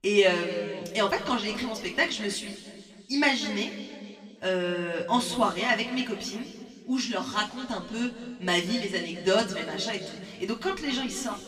Et, euh, et en fait, quand j'ai écrit mon spectacle, je me suis imaginée euh, en soirée avec mes copines où je leur raconte un peu ma vie, mes anecdotes, mes machins et tout. Et donc, quand les gens ils